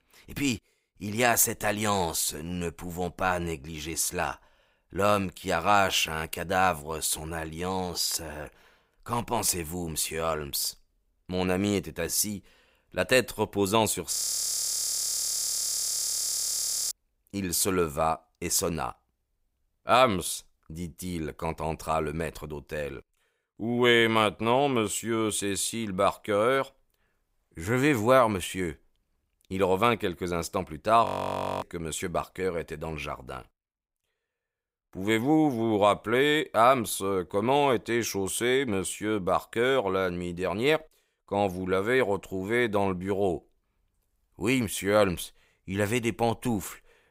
Et puis. Il y a cette alliance, nous ne pouvons pas négliger cela. L'homme qui arrache à un cadavre son alliance. Euh, qu'en pensez vous, monsieur Holmes? Mon ami était assis, la tête reposant sur Il se leva et sonna. Hams, dit il quand entra le maître d'hôtel, où est maintenant monsieur Cécile Barker? Je vais voir, monsieur il revint quelques instants plus tard annoncer que m barker était dans le jardin pouvez-vous vous rappeler holmes comment était chaussé m barker la nuit dernière quand vous l'avez retrouvé dans le bureau oui monsieur holmes il avait des pantoufles